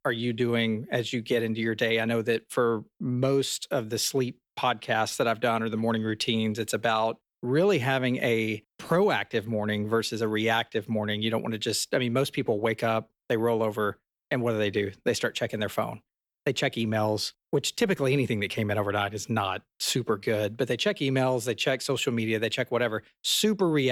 are you doing as you get into your day i know that for most of the sleep podcasts that i've done or the morning routines it's about Really, having a proactive morning versus a reactive morning. You don't want to just, I mean, most people wake up, they roll over, and what do they do? They start checking their phone. They check emails, which typically anything that came in overnight is not super good, but they check emails, they check social media, they check whatever, super